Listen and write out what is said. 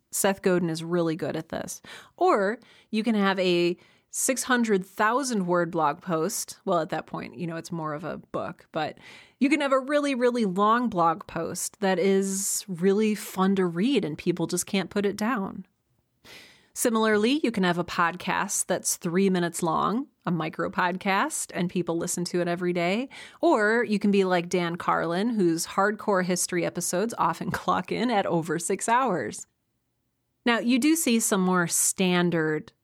Seth Godin is really good at this. Or you can have a 600,000 word blog post. Well, at that point, you know, it's more of a book, but you can have a really, really long blog post that is really fun to read and people just can't put it down. Similarly, you can have a podcast that's three minutes long. Micro podcast, and people listen to it every day. Or you can be like Dan Carlin, whose hardcore history episodes often clock in at over six hours. Now, you do see some more standard